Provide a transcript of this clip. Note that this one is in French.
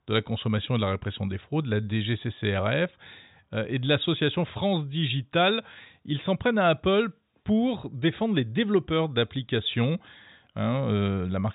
de la consommation et de la répression des fraudes, la DGCCRF et de l'association France Digital, ils s'en prennent à Apple pour défendre les développeurs d'applications. Hein, euh, la